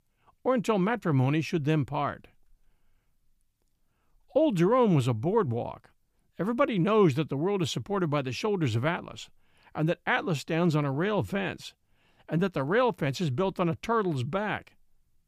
or until matrimony should them part. Old Jerome was a boardwalk. Everybody knows that the world is supported by the shoulders of Atlas, and that Atlas stands on a rail fence, and that the rail fence is built on a turtle's back.